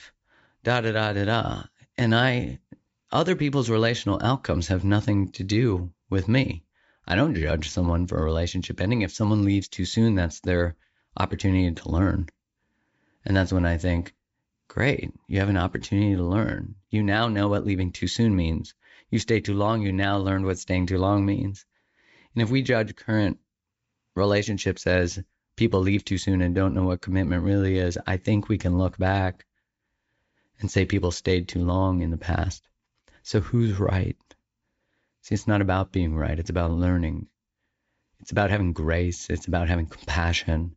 da, da, da, da, da? And I, other people's relational outcomes have nothing to do with me. I don't judge someone for a relationship ending. If someone leaves too soon, that's their opportunity to learn. And that's when I think, great, you have an opportunity to learn. You now know what leaving too soon means. You stayed too long. You now learned what staying too long means. And if we judge current relationships as people leave too soon and don't know what commitment really is, I think we can look back and say people stayed too long in the past. So who's right? See, it's not about being right. It's about learning. It's about having grace. It's about having compassion.